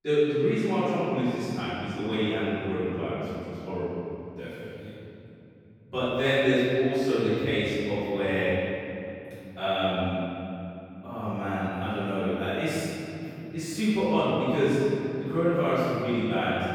the the reason why Trump will lose this time is the way he handled coronavirus, which was horrible. Definitely. But then there's also the case of where um Oh man, I don't know. it's it's super odd because the coronavirus was really bad